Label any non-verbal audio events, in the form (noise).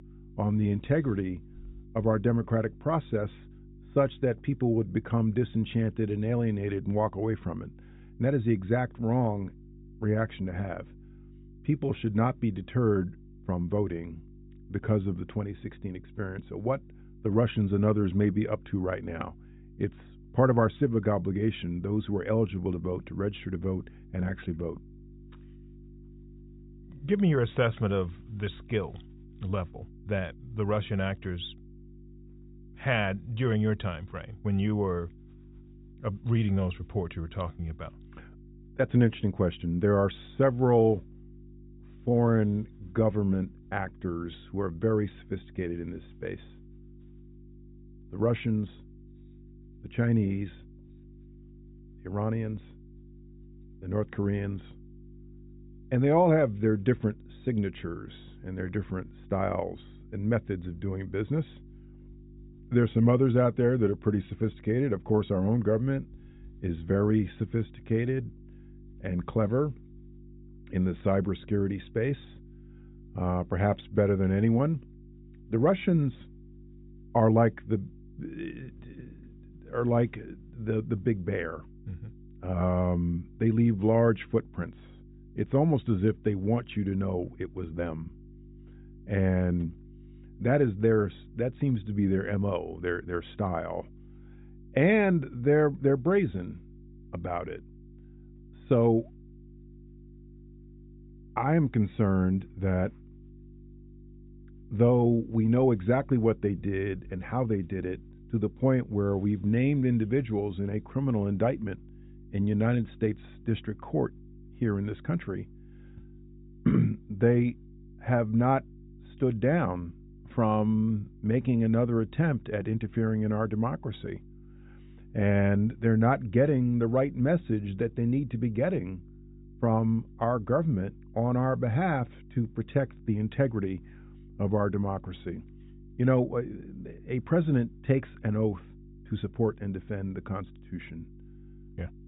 on the integrity of our democratic process such that people would become disenchanted and alienated and walk away from it. And that is the exact wrong reaction to have. People should not be deterred from voting. Because of the 2016 experience, so what the Russians and others may be up to right now, it's part of our civic obligation. Those who are eligible to vote to register to vote and actually vote. Give me your assessment of the skill level that the Russian actors had during your time frame when you were reading those reports you were talking about. That's an interesting question. There are several foreign government. Actors who are very sophisticated in this space. The Russians, the Chinese, the Iranians, the North Koreans, and they all have their different signatures and their different styles and methods of doing business. There are some others out there that are pretty sophisticated. Of course, our own government is very sophisticated and clever in the cybersecurity space. Uh, perhaps better than anyone, the Russians are like the uh, are like the, the big bear. Mm-hmm. Um, they leave large footprints. It's almost as if they want you to know it was them, and that is their that seems to be their M O. Their their style, and they're they're brazen about it. So I am concerned that. Though we know exactly what they did and how they did it to the point where we've named individuals in a criminal indictment in United States District Court here in this country, (clears throat) they have not stood down from making another attempt at interfering in our democracy. And they're not getting the right message that they need to be getting from our government on our behalf to protect the integrity. Of our democracy, you know, a president takes an oath to support and defend the Constitution. Yeah,